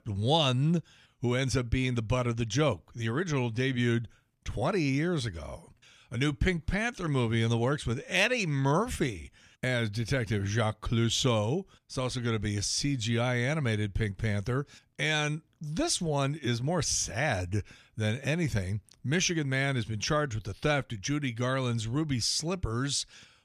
one who ends up being the butt of the joke. The original debuted 20 years ago. A new Pink Panther movie in the works with Eddie Murphy as Detective Jacques Clouseau. It's also going to be a CGI animated Pink Panther. And this one is more sad than anything. Michigan man has been charged with the theft of Judy Garland's ruby slippers